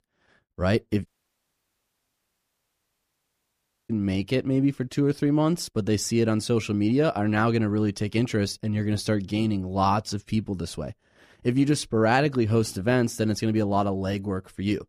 right? If couldn't make it maybe for two or three months, but they see it on social media are now going to really take interest and you're going to start gaining lots of people this way. If you just sporadically host events, then it's going to be a lot of legwork for you